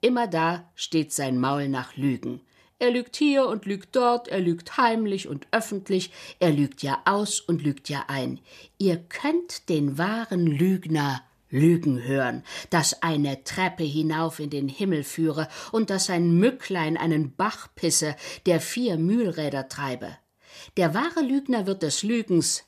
immer da steht sein Maul nach Lügen. Er lügt hier und lügt dort, er lügt heimlich und öffentlich, er lügt ja aus und lügt ja ein. Ihr könnt den wahren Lügner lügen hören, dass eine Treppe hinauf in den Himmel führe und dass ein Mücklein einen Bach pisse, der vier Mühlräder treibe. Der wahre Lügner wird des Lügens